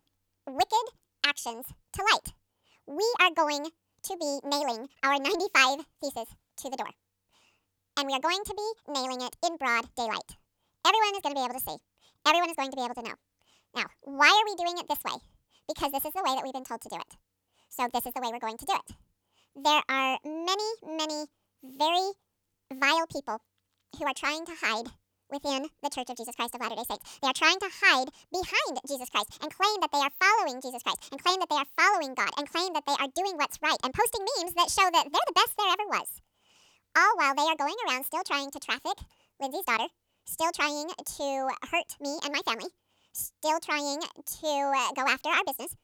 wicked actions to light. We are going to be nailing our 95 thesis to the door. And we are going to be nailing it in broad daylight. Everyone is going to be able to see. Everyone is going to be able to know. Now, why are we doing it this way? Because this is the way that we've been told to do it. So, this is the way we're going to do it. There are many, many very vile people who are trying to hide within. The Church of Jesus Christ of Latter day Saints. They are trying to hide behind Jesus Christ and claim that they are following Jesus Christ and claim that they are following God and claim that they are doing what's right and posting memes that show that they're the best there ever was. All while they are going around still trying to traffic Lindsay's daughter, still trying to hurt me and my family. Still Still trying to uh, go after our business,